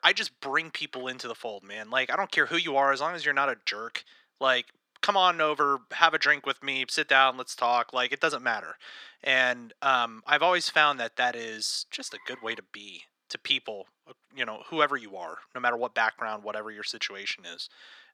I just bring people into the fold, man. Like I don't care who you are, as long as you're not a jerk. Like come on over, have a drink with me, sit down, let's talk. Like it doesn't matter. And um, I've always found that that is just a good way to be to people. You know, whoever you are, no matter what background, whatever your situation is, uh,